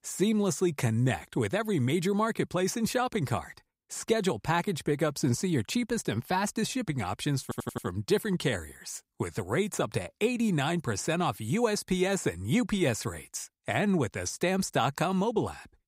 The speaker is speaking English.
seamlessly connect with every major marketplace and shopping cart. Schedule package pickups and see your cheapest and fastest shipping options from different carriers with rates up to 89% off USPS and UPS rates. And with the stamps.com mobile app,